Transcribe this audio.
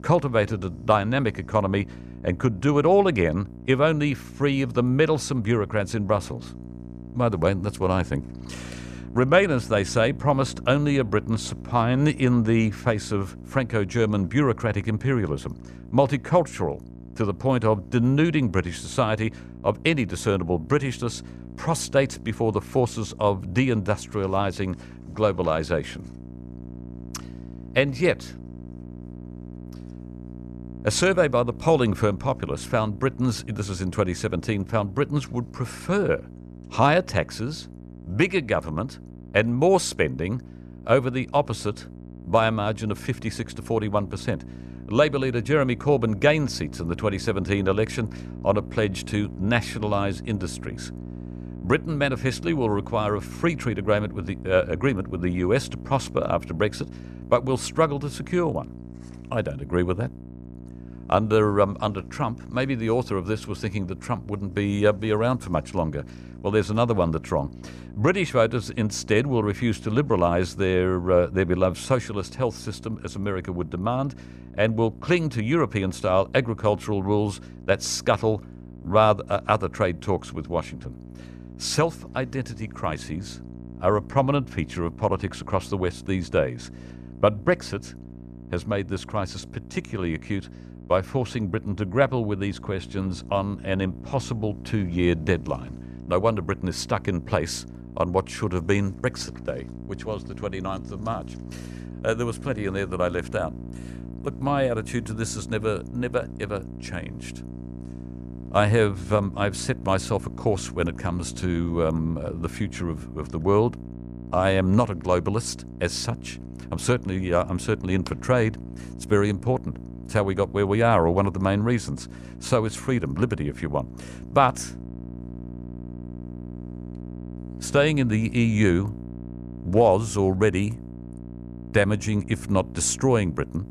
cultivated a dynamic economy, and could do it all again if only free of the meddlesome bureaucrats in Brussels. By the way, that's what I think. Remainers, they say, promised only a Britain supine in the face of Franco German bureaucratic imperialism, multicultural. To the point of denuding British society of any discernible Britishness, prostates before the forces of de-industrialising globalisation. And yet, a survey by the polling firm Populous found Britons—this was in 2017—found Britons would prefer higher taxes, bigger government, and more spending over the opposite by a margin of 56 to 41 percent. Labour leader Jeremy Corbyn gained seats in the 2017 election on a pledge to nationalise industries. Britain manifestly will require a free trade agreement with the uh, agreement with the US to prosper after Brexit, but will struggle to secure one. I don't agree with that. Under um, under Trump, maybe the author of this was thinking that Trump wouldn't be uh, be around for much longer. Well, there's another one that's wrong. British voters instead will refuse to liberalise their uh, their beloved socialist health system as America would demand. And will cling to European-style agricultural rules that scuttle rather other trade talks with Washington. Self-identity crises are a prominent feature of politics across the West these days, but Brexit has made this crisis particularly acute by forcing Britain to grapple with these questions on an impossible two-year deadline. No wonder Britain is stuck in place on what should have been Brexit Day, which was the 29th of March. Uh, there was plenty in there that I left out. Look, my attitude to this has never, never, ever changed. I have, um, I have set myself a course when it comes to um, uh, the future of, of the world. I am not a globalist, as such. I'm certainly, uh, I'm certainly in for trade. It's very important. It's how we got where we are, or one of the main reasons. So is freedom, liberty, if you want. But staying in the EU was already damaging, if not destroying, Britain.